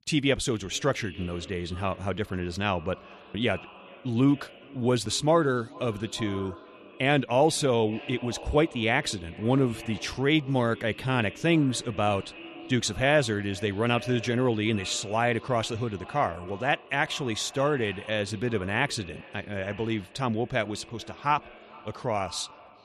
tv episodes were structured in those days and how, how different it is now but yeah luke was the smarter of the two and also it was quite the accident one of the trademark iconic things about dukes of hazard is they run out to the general lee and they slide across the hood of the car well that actually started as a bit of an accident i, I believe tom wopat was supposed to hop across